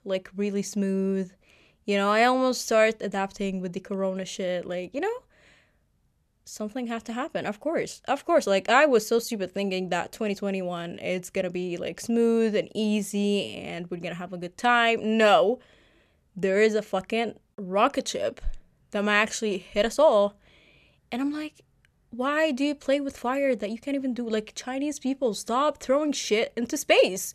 like really smooth. You know, I almost start adapting with the corona shit. Like, you know, something has to happen. Of course, of course. Like, I was so stupid thinking that twenty twenty one, it's gonna be like smooth and easy, and we're gonna have a good time. No, there is a fucking rocket ship that might actually hit us all, and I'm like. Why do you play with fire that you can't even do? Like, Chinese people, stop throwing shit into space.